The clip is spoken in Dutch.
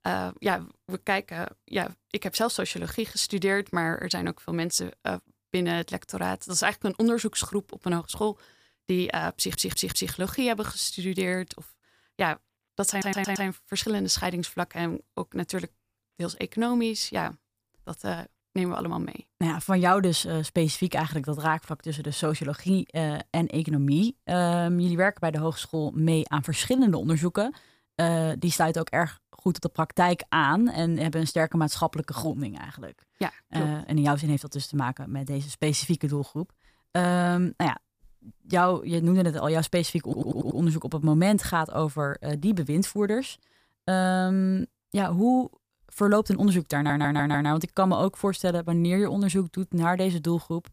ja, we kijken... Ja, ik heb zelf sociologie gestudeerd, maar er zijn ook veel mensen... Uh, Binnen het lectoraat. Dat is eigenlijk een onderzoeksgroep op een hogeschool die uh, psychologie hebben gestudeerd. Of ja, dat zijn verschillende scheidingsvlakken en ook natuurlijk deels economisch. Ja, dat uh, nemen we allemaal mee. Nou ja, van jou dus uh, specifiek eigenlijk dat raakvlak tussen de sociologie uh, en economie. Uh, jullie werken bij de hogeschool mee aan verschillende onderzoeken. Uh, die sluiten ook erg goed op de praktijk aan. en hebben een sterke maatschappelijke gronding, eigenlijk. Ja. Klopt. Uh, en in jouw zin heeft dat dus te maken met deze specifieke doelgroep. Um, nou ja, jou, je noemde het al. Jouw specifieke onderzoek op het moment gaat over uh, die bewindvoerders. Um, ja, hoe verloopt een onderzoek daarna? Want ik kan me ook voorstellen. wanneer je onderzoek doet naar deze doelgroep.